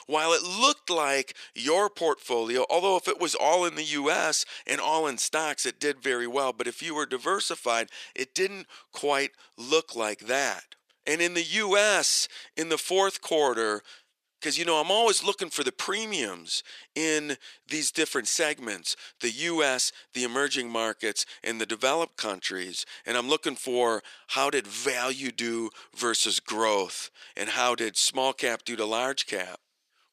while it looked like your portfolio, although if it was all in the US and all in stocks, it did very well. But if you were diversified, it didn't quite look like that and in the US in the fourth quarter cuz you know I'm always looking for the premiums in these different segments the US the emerging markets and the developed countries and I'm looking for how did value do versus growth and how did small cap do to large cap